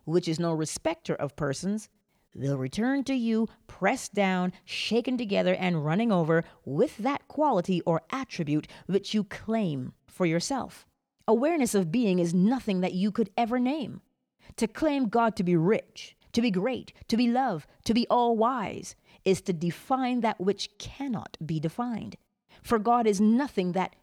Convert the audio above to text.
which is no respecter of persons, will return to you pressed down, shaken together, and running over with that quality or attribute which you claim for yourself. Awareness of being is nothing that you could ever name. To claim God to be rich to be great to be love to be all wise is to define that which cannot be defined for god is nothing that